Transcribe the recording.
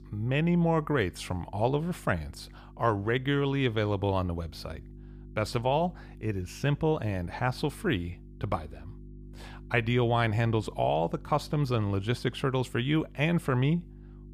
many more greats from all over France, are regularly available on the website. Best of all, it is simple and hassle free to buy them. Ideal Wine handles all the customs and logistics hurdles for you and for me.